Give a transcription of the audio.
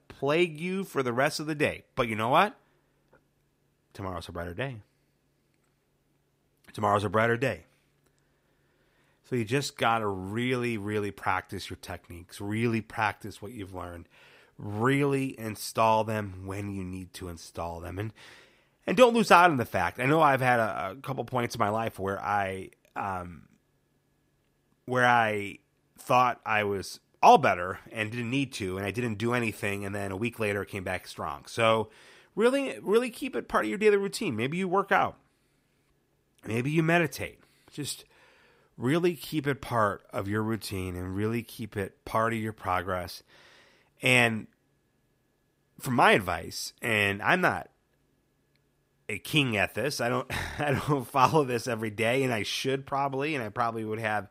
plague you for the rest of the day but you know what tomorrow's a brighter day tomorrow's a brighter day so you just got to really really practice your techniques really practice what you've learned really install them when you need to install them and and don't lose out on the fact i know i've had a, a couple points in my life where i um where i thought i was all better and didn't need to and i didn't do anything and then a week later it came back strong so Really, really keep it part of your daily routine. Maybe you work out, maybe you meditate. Just really keep it part of your routine and really keep it part of your progress. And for my advice, and I'm not a king at this. I don't, I don't follow this every day, and I should probably, and I probably would have